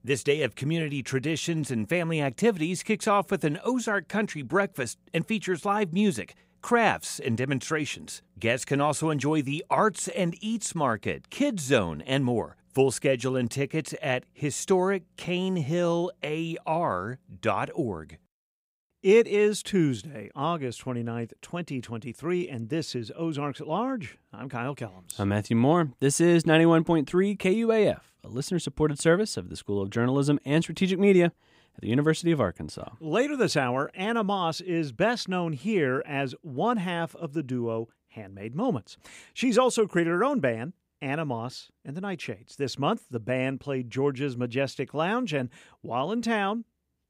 this day of community traditions and family activities kicks off with an Ozark Country breakfast and features live music, crafts, and demonstrations. Guests can also enjoy the Arts and Eats Market, Kids Zone, and more. Full schedule and tickets at historiccanehillar.org. It is Tuesday, August 29th, 2023, and this is Ozarks at Large. I'm Kyle Kellums. I'm Matthew Moore. This is 91.3 KUAF, a listener supported service of the School of Journalism and Strategic Media at the University of Arkansas. Later this hour, Anna Moss is best known here as one half of the duo Handmade Moments. She's also created her own band, Anna Moss and the Nightshades. This month, the band played Georgia's Majestic Lounge, and while in town,